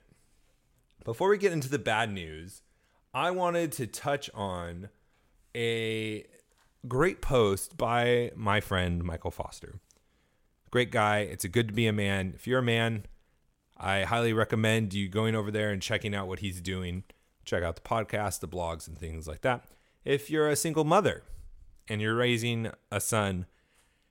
Before we get into the bad news, I wanted to touch on a great post by my friend Michael Foster. Great guy. It's a good to be a man. If you're a man, I highly recommend you going over there and checking out what he's doing. Check out the podcast, the blogs, and things like that. If you're a single mother and you're raising a son,